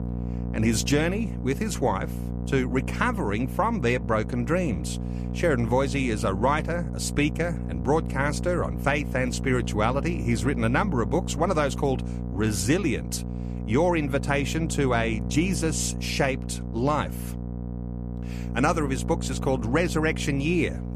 and his journey with his wife to recovering from their broken dreams sheridan voysey is a writer a speaker and broadcaster on faith and spirituality he's written a number of books one of those called resilient your invitation to a jesus shaped life another of his books is called resurrection year